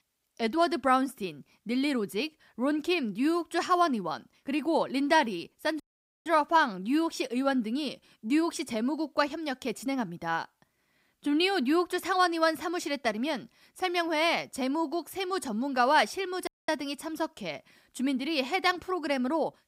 에드워드 브라운스틴, 닐리 로직, 론킴 뉴욕주 하원의원, 그리고 린다리, 샌드라 황 뉴욕시 의원 등이 뉴욕시 재무국과 협력해 진행합니다. 존리오 뉴욕주 상원의원 사무실에 따르면 설명회에 재무국 세무 전문가와 실무자 등이 참석해 주민들이 해당 프로그램으로